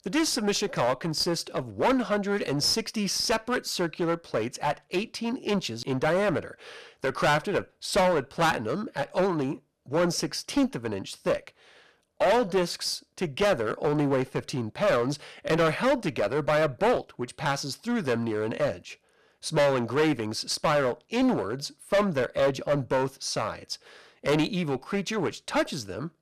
The discs of Michikal consist of 160 separate circular plates at 18 inches in diameter. They're crafted of solid platinum at only 1 16th of an inch thick. All discs together only weigh 15 pounds and are held together by a bolt which passes through them near an edge. Small engravings spiral inwards from their edge on both sides. Any evil creature which touches them